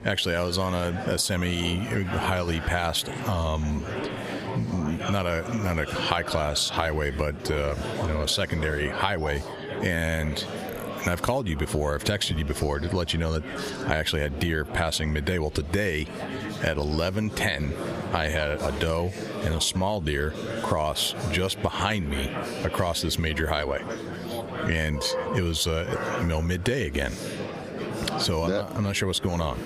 actually i was on a, a semi highly passed um, not, a, not a high class highway but uh, you know a secondary highway And and i've called you before i've texted you before to let you know that i actually had deer passing midday well today at eleven ten i had a doe and a small deer cross just behind me across this major highway, and it was uh, you know midday again. So yeah. I'm, not, I'm not sure what's going on.